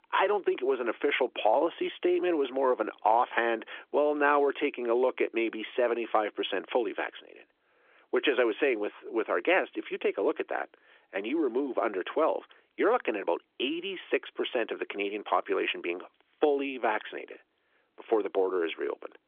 i don 't think it was an official policy statement. it was more of an offhand well, now we 're taking a look at maybe 75 percent fully vaccinated, which, as I was saying with with our guest, if you take a look at that and you remove under 12, you 're looking at about 86 percent of the Canadian population being fully vaccinated before the border is reopened.